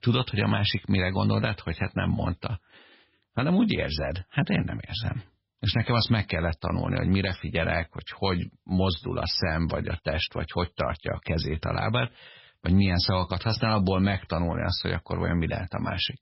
tudod, hogy a másik mire gondoltál, hogy hát nem mondta. Hanem hát úgy érzed, hát én nem érzem. És nekem azt meg kellett tanulni, hogy mire figyelek, hogy, hogy mozdul a szem, vagy a test, vagy hogy tartja a kezét a lábát vagy milyen szavakat használ, abból megtanulni azt, hogy akkor olyan mi lehet a